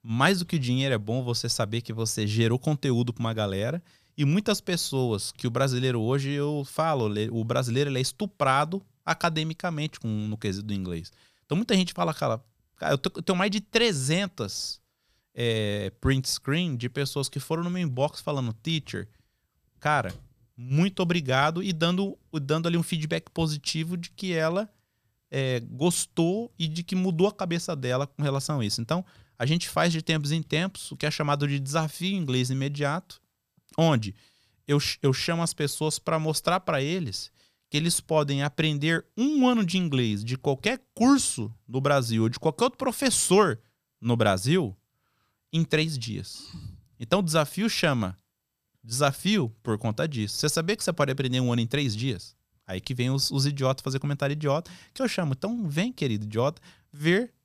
mais do que dinheiro é bom você saber que você gerou conteúdo para uma galera. E muitas pessoas que o brasileiro hoje, eu falo, o brasileiro ele é estuprado academicamente no quesito do inglês. Então muita gente fala, cara, eu tenho mais de 300 é, print screen de pessoas que foram no meu inbox falando teacher. Cara, muito obrigado e dando, dando ali um feedback positivo de que ela... É, gostou e de que mudou a cabeça dela com relação a isso. Então, a gente faz de tempos em tempos o que é chamado de desafio em inglês imediato, onde eu, eu chamo as pessoas para mostrar para eles que eles podem aprender um ano de inglês de qualquer curso no Brasil ou de qualquer outro professor no Brasil em três dias. Então, o desafio chama desafio por conta disso. Você sabia que você pode aprender um ano em três dias? Aí que vem os, os idiotas fazer comentário idiota, que eu chamo. tão vem, querido idiota, ver